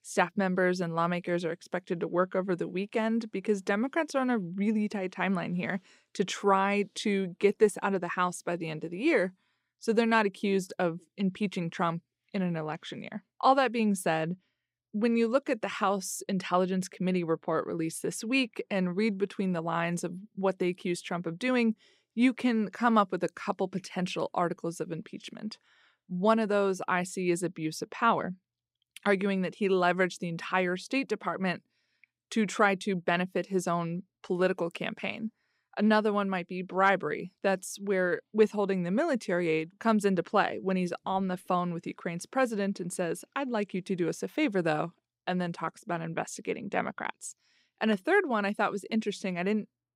Staff members and lawmakers are expected to work over the weekend because Democrats are on a really tight timeline here to try to get this out of the House by the end of the year. So they're not accused of impeaching Trump in an election year all that being said when you look at the house intelligence committee report released this week and read between the lines of what they accuse trump of doing you can come up with a couple potential articles of impeachment one of those i see is abuse of power arguing that he leveraged the entire state department to try to benefit his own political campaign Another one might be bribery. That's where withholding the military aid comes into play when he's on the phone with Ukraine's president and says, "I'd like you to do us a favor though" and then talks about investigating democrats. And a third one I thought was interesting, I didn't